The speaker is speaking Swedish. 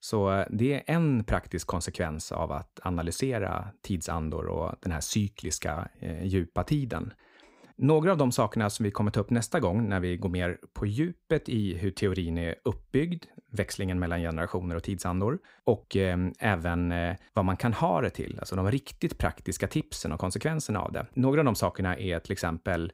Så det är en praktisk konsekvens av att analysera tidsandor och den här cykliska djupa tiden. Några av de sakerna som vi kommer ta upp nästa gång när vi går mer på djupet i hur teorin är uppbyggd, växlingen mellan generationer och tidsandor och eh, även eh, vad man kan ha det till, alltså de riktigt praktiska tipsen och konsekvenserna av det. Några av de sakerna är till exempel